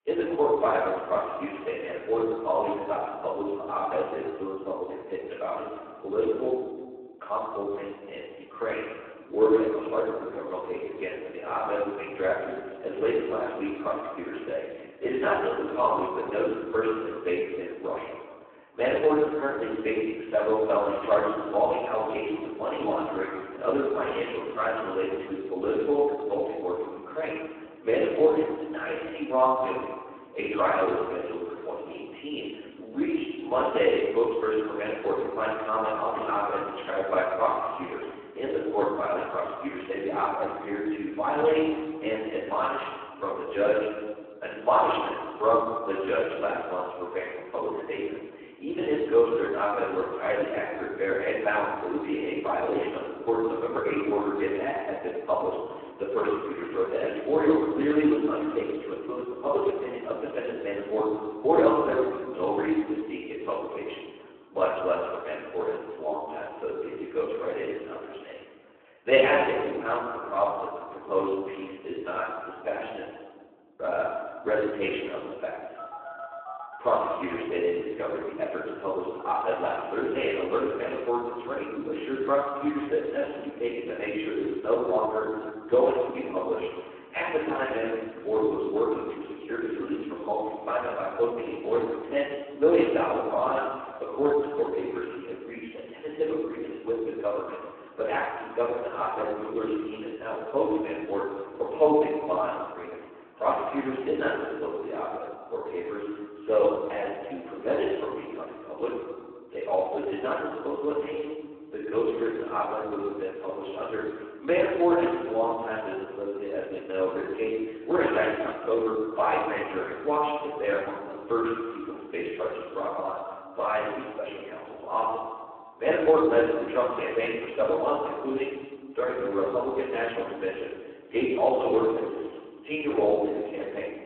In the court filings, prosecutors say Manafort and the colleagues sought to publish the op-ed to influence public opinion about his political. Consulting in Ukraine, work at the heart of the criminal case against him. The op ed was being drafted as late as last week, prosecutors say. They did not name the colleague, but noted the person is based in Russia. Manafort is currently facing several felony charges involving allegations of money laundering and other financial crimes related to his political consulting work in Ukraine. Manafort has denied any wrongdoing a trial is scheduled for 2018 reached monday a spokesperson for manafort declined comment on the op-ed described by prosecutors in the court filing prosecutors say the op-ed appeared to violate and admonished from the judge an admonishment from the judge last month to refrain from public statements. Even if ghostwritten op ed were entirely accurate, fair, and balanced, it would be a violation of the court's November 8 order if it had been published. The persecutors wrote the editorial clearly was undertaken to influence the public opinion of defendant Manafort, or else there would be no reason to seek its publication, much less for Manafort and his longtime associate to ghostwrite it in another's name. They added it compounds the problem that the proposed piece is not dispassionate. Uh, recitation of the facts. Prosecutors say they discovered the effort to publish the op ed last Thursday and alerted Manafort's attorney who assured prosecutors that steps would be taken to make sure it was no longer going to be published. At the time, Manafort was working to secure his release from home confinement by posting a more than ten million dollar bond. According to court papers, he had reached a tentative agreement with the government, but after discovering the op-ed Mueller's team is now opposing Manafort, proposing bond agreement. Prosecutors did not disclose the op ed in court papers, so as to prevent it from becoming public. They also did not disclose what name the ghost written op ed would have been published under. Manafort and his longtime business associate, as we know, Rick Gates, were indicted in October by a grand jury in Washington. They are among the first people to face charges brought on by the special counsel's office. Manafort led to the Trump campaign for several months, including. During the Republican National Convention, Gates also worked as a s- senior role in the campaign.